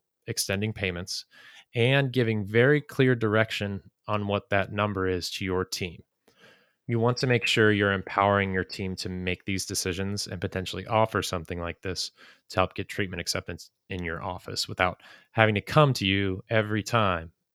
Extending payments and giving very clear direction on what that number is to your team. You want to make sure you're empowering your team to make these decisions and potentially offer something like this to help get treatment acceptance in your office without having to come to you every time